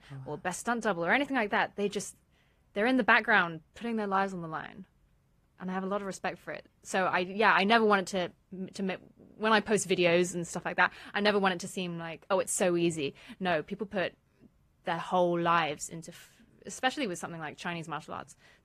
wow. or best stunt double or anything like that. They just, they're in the background putting their lives on the line. And I have a lot of respect for it. So I, yeah, I never wanted to, to make, when I post videos and stuff like that, I never want it to seem like, oh, it's so easy. No, people put their whole lives into, especially with something like Chinese martial arts,